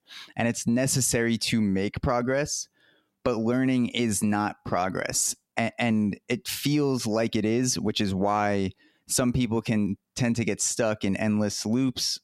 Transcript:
And it's necessary to make progress, but learning is not progress. A- and it feels like it is, which is why some people can tend to get stuck in endless loops